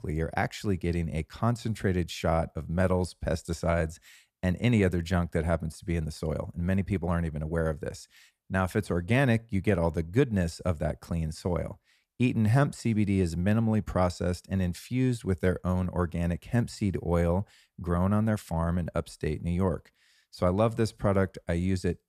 you're actually getting a concentrated shot of metals, pesticides, and any other junk that happens to be in the soil. And many people aren't even aware of this. Now, if it's organic, you get all the goodness of that clean soil. Eaten hemp CBD is minimally processed and infused with their own organic hemp seed oil grown on their farm in upstate New York. So, I love this product. I use it